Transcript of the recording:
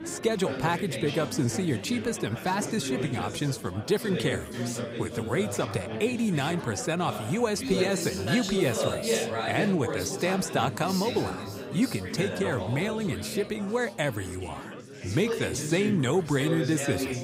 Schedule package pickups and see your cheapest and fastest shipping options from different carriers. With rates up to 89% off USPS and UPS rates. And with the Stamps.com mobile app, you can take care of mailing and shipping wherever you are. Make the same no brainer decision